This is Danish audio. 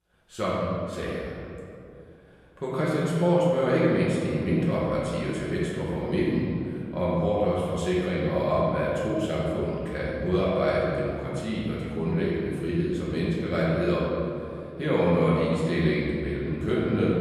Sådan sagde han. På Christiansborg spørger ikke mindst de mindre partier til venstre for midten, om Horders forsikringer om, at trosamfund kan modarbejde demokratiet og de grundlæggende friheds- og menneskerettigheder, herunder ligestilling mellem kønnene,